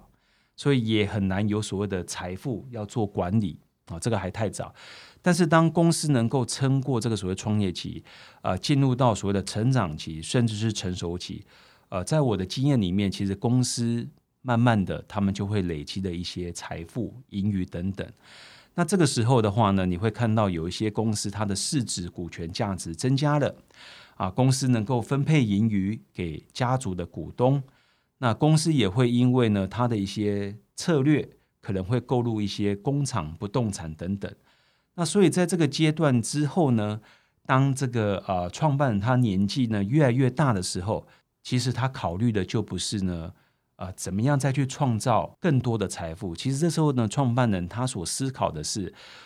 ，所以也很难有所谓的财富要做管理啊、哦。这个还太早。但是，当公司能够撑过这个所谓创业期，啊、呃，进入到所谓的成长期，甚至是成熟期。呃，在我的经验里面，其实公司慢慢的，他们就会累积的一些财富、盈余等等。那这个时候的话呢，你会看到有一些公司它的市值、股权价值增加了，啊，公司能够分配盈余给家族的股东，那公司也会因为呢，它的一些策略可能会购入一些工厂、不动产等等。那所以在这个阶段之后呢，当这个呃创办人他年纪呢越来越大的时候。其实他考虑的就不是呢，啊、呃，怎么样再去创造更多的财富？其实这时候呢，创办人他所思考的是